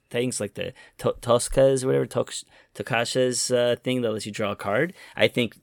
things like the Tosca's or whatever, Tok- Tokasha's uh, thing that lets you draw a card. I think